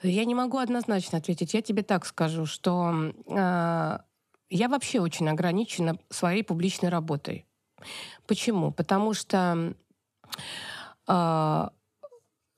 Я не могу однозначно ответить. Я тебе так скажу, что э, я вообще очень ограничена своей публичной работой. Почему? Потому что. Э,